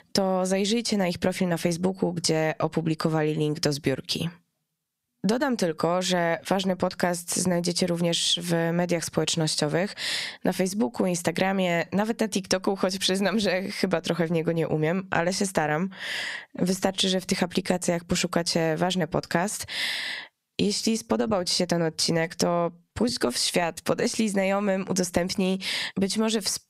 to zajrzyjcie na ich profil na Facebooku, gdzie opublikowali link do zbiórki. Dodam tylko, że ważny podcast znajdziecie również w mediach społecznościowych, na Facebooku, Instagramie, nawet na TikToku, choć przyznam, że chyba trochę w niego nie umiem, ale się staram. Wystarczy, że w tych aplikacjach poszukacie ważny podcast. Jeśli spodobał Ci się ten odcinek, to. Puść go w świat, podeślij znajomym udostępnij. Być może